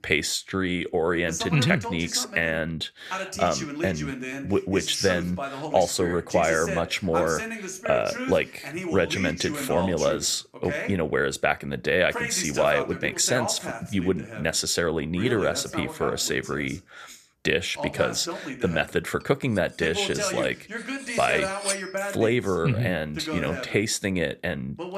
pastry oriented mm-hmm. techniques and, um, and w- which then also require much more, uh, like regimented formulas. You know, whereas back in the day, I can see why it would make sense. For, you wouldn't necessarily need a recipe for a savory. Dish because the method for cooking that dish is like by flavor mm-hmm. and, you know, tasting it and